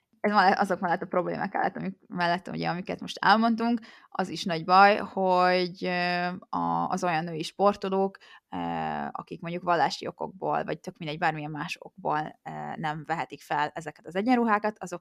Hmm. azok mellett a problémák állat, mellett, amiket most elmondtunk, az is nagy baj, hogy az olyan női sportolók, akik mondjuk vallási okokból, vagy tök mindegy, bármilyen más okból nem vehetik fel ezeket az egyenruhákat,